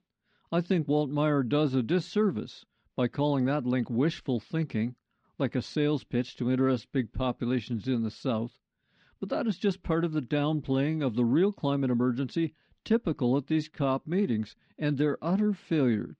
I think Walt Meyer does a disservice by calling that link wishful thinking, like a sales pitch to interest big populations in the south. But that is just part of the downplaying of the real climate emergency. Typical at these COP meetings and their utter failure